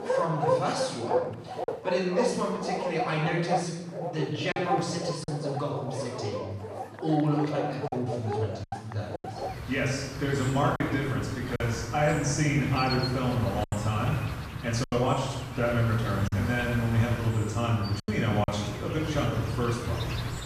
from the first one, but in this one particularly, I notice the general citizens of Gotham City. All look like they're pulled from the 20s and 30s. Yes, there's a market difference because I hadn't seen either film in a long time. And so I watched Batman Returns. And then when we had a little bit of time in between, I watched a good chunk of the first one.